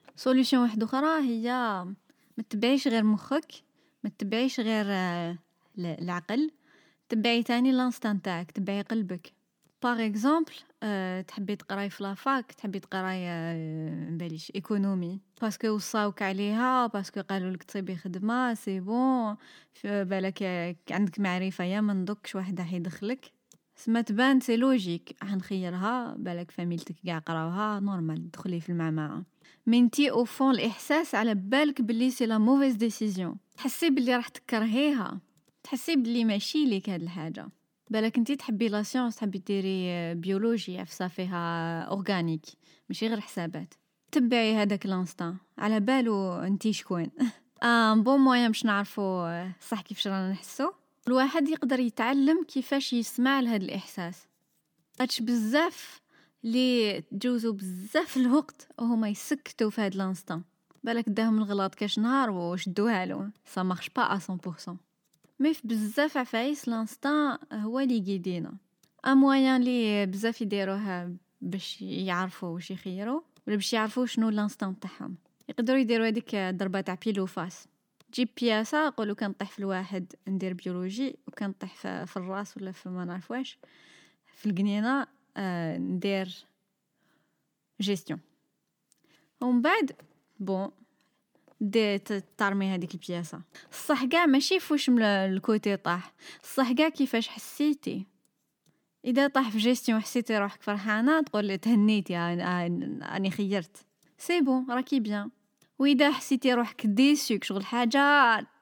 سوليوشن واحد اخرى هي ما غير مخك ما غير العقل تبعي تاني لانستان تبعي قلبك باغ اكزومبل اه, تحبي تقراي في لافاك تحبي تقراي مباليش اه, ايكونومي باسكو وصاوك عليها باسكو قالوا لك خدمه سي بون بالك عندك معرفه يا من دوكش واحد راح يدخلك سما تبان سي لوجيك غنخيرها بالك فاميلتك كاع قراوها نورمال دخلي في المعمعة مي نتي او فون الاحساس على بالك بلي سي لا موفيز ديسيزيون تحسي بلي راح تكرهيها تحسي بلي ماشي ليك هاد الحاجة بالك نتي تحبي لا سيونس تحبي ديري بيولوجي عف اورغانيك ماشي غير حسابات تبعي هداك لانستان على بالو نتي شكون آه بوم ويا مش نعرفو صح كيفاش رانا نحسو الواحد يقدر يتعلم كيفاش يسمع لهاد الاحساس هادش بزاف لي تجوزو بزاف الوقت وهما يسكتوا في هاد الانستان بالك داهم الغلاط كاش نهار وشدوها له سا مارش با 100% مي بزاف عفايس الانستان هو لي غيدينا ا اللي لي بزاف يديروها باش يعرفوا واش يخيروا ولا باش يعرفوا شنو الانستان تاعهم يقدروا يديروا هذيك ضربه تاع بيلو فاس تجيب بياسة قولو كان في الواحد ندير بيولوجي وكان طح في الراس ولا في ما نعرف واش في القنينة ندير جيستيون ومن بعد بون ديت ترمي هذيك البياسة الصح كاع ماشي فوش من الكوتي طاح الصح كاع كيفاش حسيتي اذا طاح في جيستيون حسيتي روحك فرحانه تقول تهنيتي يعني أنا, انا خيرت سي بون راكي بيان وإذا حسيتي روحك ديسي شغل حاجة